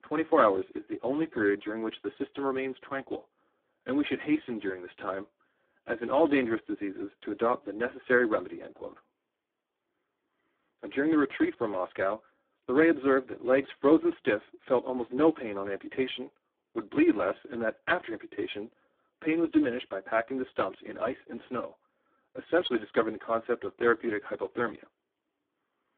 24 hours is the only period during which the system remains tranquil and we should hasten during this time as in all dangerous diseases to adopt the necessary remedy"" end quote. Now during the retreat from Moscow larey observed that legs frozen stiff felt almost no pain on amputation would bleed less and that after amputation, pain was diminished by packing the stumps in ice and snow, essentially discovering the concept of therapeutic hypothermia.